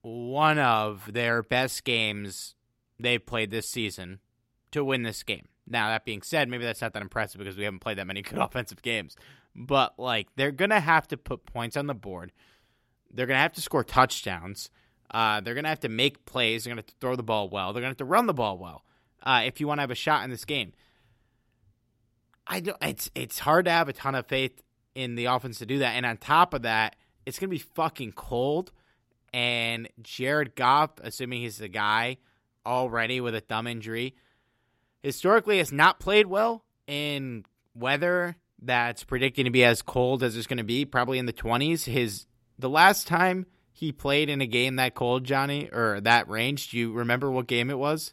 one of their best games they've played this season to win this game now that being said maybe that's not that impressive because we haven't played that many good offensive games but like they're going to have to put points on the board they're going to have to score touchdowns uh, they're going to have to make plays they're going to throw the ball well they're going to have to run the ball well uh, if you want to have a shot in this game I don't. it's it's hard to have a ton of faith in the offense to do that. And on top of that, it's gonna be fucking cold. And Jared Goff, assuming he's the guy already with a thumb injury, historically has not played well in weather that's predicting to be as cold as it's gonna be, probably in the twenties. His the last time he played in a game that cold, Johnny, or that range, do you remember what game it was?